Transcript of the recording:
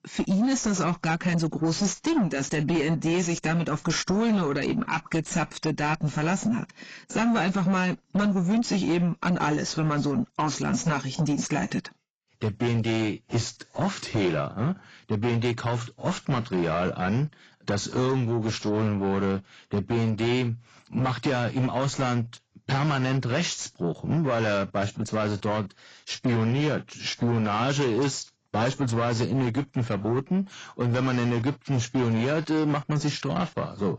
für ihn ist das auch gar kein so großes Ding, dass der BND sich damit auf gestohlene oder eben abgezapfte Daten verlassen hat. Sagen wir einfach mal, man gewöhnt sich eben an alles, wenn man so einen Auslandsnachrichtendienst leitet. Der BND ist oft Hehler. Der BND kauft oft Material an, das irgendwo gestohlen wurde. Der BND macht ja im Ausland permanent Rechtsbruch, weil er beispielsweise dort spioniert. Spionage ist. Beispielsweise in Ägypten verboten. Und wenn man in Ägypten spioniert, macht man sich strafbar. So.